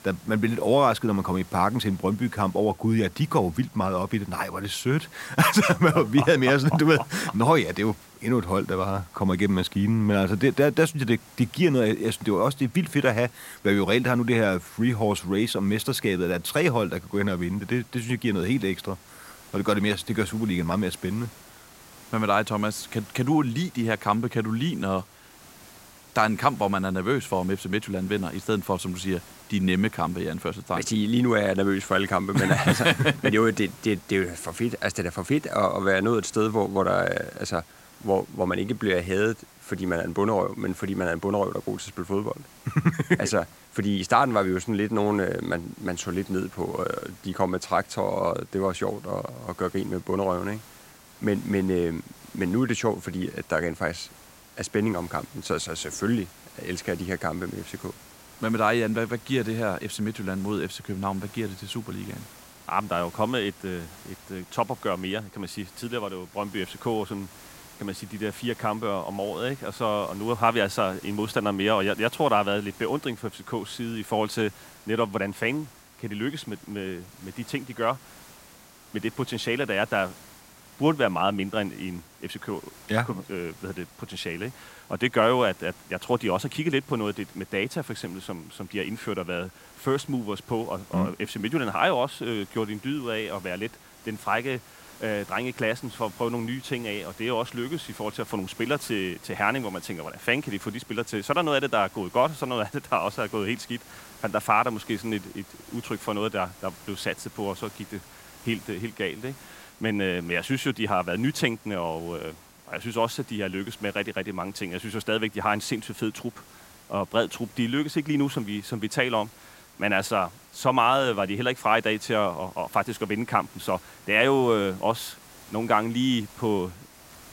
der man blev lidt overrasket, når man kom i parken til en Brøndby-kamp over, gud ja, de går jo vildt meget op i det. Nej, var det sødt. Altså, var, vi havde mere sådan, du ved. nå ja, det er jo endnu et hold, der var, kommer igennem maskinen. Men altså, der, der, der synes jeg, det, det, giver noget. Jeg synes, det er også det er vildt fedt at have, hvad vi jo reelt har nu, det her free horse race om mesterskabet. Der er tre hold, der kan gå ind og vinde det. Det, det synes jeg giver noget helt ekstra. Og det gør, det mere, det gør Superligaen meget mere spændende. Hvad med dig, Thomas? Kan, kan du lide de her kampe? Kan du lide, når der er en kamp, hvor man er nervøs for, om FC Midtjylland vinder, i stedet for, som du siger, de nemme kampe i den første tag? lige nu er jeg nervøs for alle kampe, men, jo, altså, det, det, det, det, er jo for fedt, altså, det er for at, være nået et sted, hvor, hvor, der, er, altså, hvor, hvor man ikke bliver hadet, fordi man er en bunderøv, men fordi man er en bunderøv, der er god til at spille fodbold. altså, fordi i starten var vi jo sådan lidt nogen, man, man så lidt ned på, de kom med traktor, og det var sjovt at, gøre grin med bunderøven, ikke? Men, men, øh, men, nu er det sjovt, fordi at der rent faktisk er spænding om kampen, så, så selvfølgelig jeg elsker jeg de her kampe med FCK. Men med dig, Jan, hvad, hvad giver det her FC Midtjylland mod fck København? Hvad giver det til Superligaen? Ja, men der er jo kommet et, et, et topopgør mere, kan man sige. Tidligere var det jo Brøndby FCK og sådan kan man sige, de der fire kampe om året, ikke? Og, så, og nu har vi altså en modstander mere, og jeg, jeg tror, der har været lidt beundring fra FCK's side i forhold til netop, hvordan fanden kan de lykkes med, med, med de ting, de gør, med det potentiale, der er, der burde være meget mindre end en. FCK ja. øh, hvad det, potentiale. Ikke? Og det gør jo, at, at jeg tror, at de også har kigget lidt på noget det, med data, for eksempel, som, som de har indført og været first movers på. Og, og mm. FC Midtjylland har jo også øh, gjort en dyd af at være lidt den frække øh, dreng i klassen for at prøve nogle nye ting af. Og det er jo også lykkedes i forhold til at få nogle spillere til, til Herning, hvor man tænker, hvordan fanden kan de få de spillere til? Så er der noget af det, der er gået godt, og så er der noget af det, der også er gået helt skidt. der far, der måske sådan et, et udtryk for noget, der, der blev satset på, og så gik det helt, helt galt. Ikke? Men, øh, men jeg synes jo, de har været nytænkende og jeg synes også, at de har lykkes med rigtig, rigtig mange ting. Jeg synes jo stadigvæk, at de har en sindssygt fed trup og bred trup. De lykkes ikke lige nu, som vi, som vi taler om. Men altså, så meget var de heller ikke fra i dag til at, at, at faktisk at vinde kampen. Så det er jo også nogle gange lige på